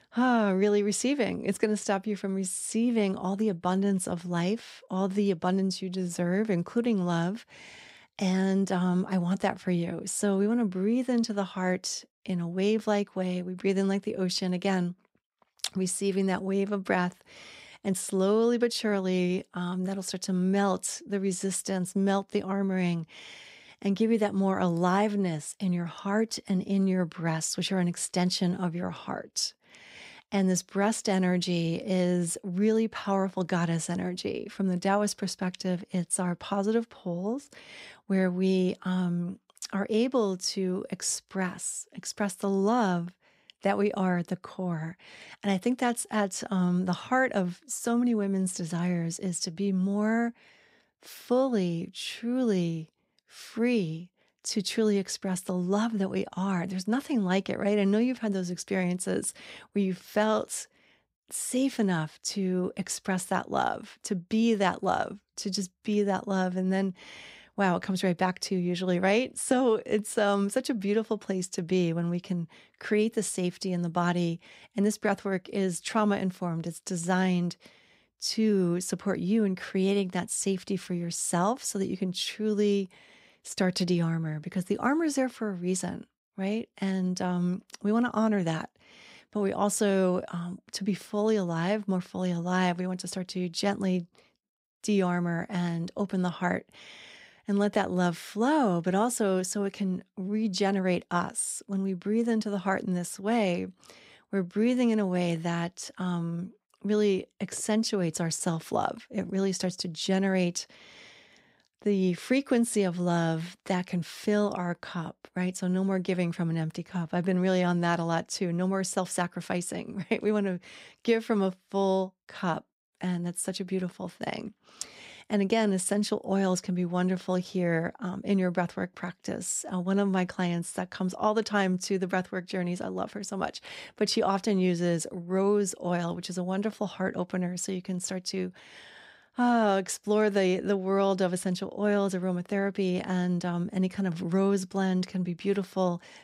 Oh, really, receiving. It's going to stop you from receiving all the abundance of life, all the abundance you deserve, including love. And um, I want that for you. So, we want to breathe into the heart in a wave like way. We breathe in like the ocean, again, receiving that wave of breath. And slowly but surely, um, that'll start to melt the resistance, melt the armoring, and give you that more aliveness in your heart and in your breasts, which are an extension of your heart and this breast energy is really powerful goddess energy from the taoist perspective it's our positive poles where we um, are able to express express the love that we are at the core and i think that's at um, the heart of so many women's desires is to be more fully truly free to truly express the love that we are there's nothing like it right i know you've had those experiences where you felt safe enough to express that love to be that love to just be that love and then wow it comes right back to you usually right so it's um, such a beautiful place to be when we can create the safety in the body and this breath work is trauma informed it's designed to support you in creating that safety for yourself so that you can truly start to de-armor because the armor is there for a reason, right? And um, we want to honor that. But we also, um, to be fully alive, more fully alive, we want to start to gently dearmor and open the heart and let that love flow, but also so it can regenerate us. When we breathe into the heart in this way, we're breathing in a way that um, really accentuates our self-love. It really starts to generate... The frequency of love that can fill our cup, right? So, no more giving from an empty cup. I've been really on that a lot too. No more self sacrificing, right? We want to give from a full cup, and that's such a beautiful thing. And again, essential oils can be wonderful here um, in your breathwork practice. Uh, one of my clients that comes all the time to the breathwork journeys, I love her so much, but she often uses rose oil, which is a wonderful heart opener. So, you can start to uh oh, explore the the world of essential oils aromatherapy and um, any kind of rose blend can be beautiful